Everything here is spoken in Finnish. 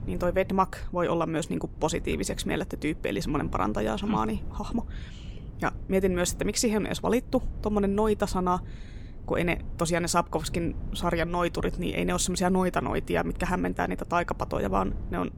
niin toi Vedmak voi olla myös niinku positiiviseksi mielletty tyyppi, eli semmoinen parantajaa samaani mm. hahmo. Ja mietin myös, että miksi siihen on edes valittu tuommoinen noita-sana, kun ne, tosiaan ne Sapkovskin sarjan noiturit, niin ei ne ole semmoisia noita mitkä hämmentää niitä taikapatoja, vaan ne on